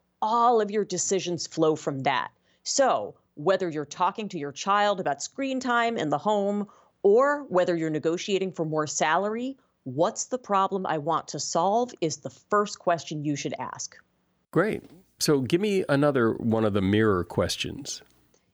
all of your decisions flow from that. So, whether you're talking to your child about screen time in the home or whether you're negotiating for more salary, what's the problem I want to solve is the first question you should ask. Great. So, give me another one of the mirror questions.